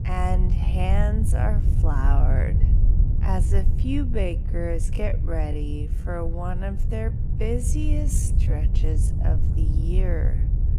and hands are floured as a few bakers get ready for one of their busiest stretches of the year,